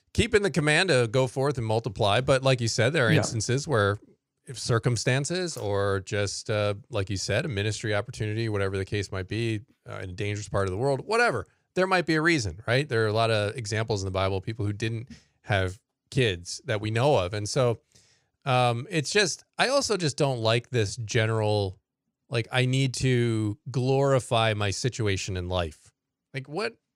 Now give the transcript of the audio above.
keeping the command to go forth and multiply, but like you said, there are instances yeah. where if circumstances or just uh like you said a ministry opportunity, whatever the case might be uh, in a dangerous part of the world, whatever, there might be a reason right there are a lot of examples in the Bible of people who didn't have kids that we know of, and so um it's just I also just don't like this general like I need to glorify my situation in life like what